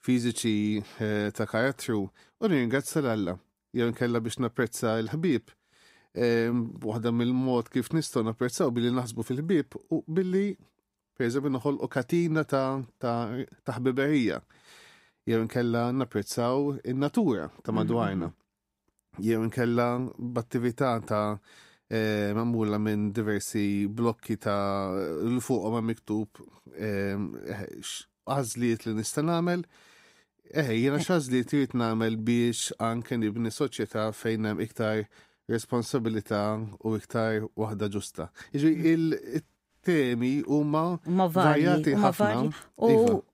fiżiċi ta' karattru u ringrazzja l-alla. Jew inkella biex napprezza l-ħbib waħda mill-mod kif nistgħu napprezzaw billi naħsbu fil-ħbib u billi pereżemp noħol u katina ta' ħbiberija. Jew inkella napprezzaw in-natura ta' madwajna, Jew inkella b'attività ta' Eh, mamulla minn diversi blokki ta' l-fuq ma' miktub għazliet eh, eh, li nista' eh, namel. Eħe, jena li jirit namel biex anke bni soċieta fejn hemm iktar responsabilità u iktar wahda ġusta. Iġi il temi u ma varjati ħafna. U